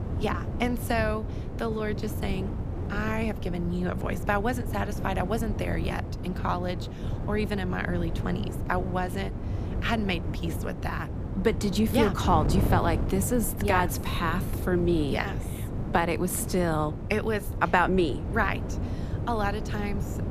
Yeah. And so the Lord just saying, i have given you a voice but i wasn't satisfied i wasn't there yet in college or even in my early 20s i wasn't i hadn't made peace with that but did you feel yeah. called you felt like this is yes. god's path for me yes but it was still it was about me right a lot of times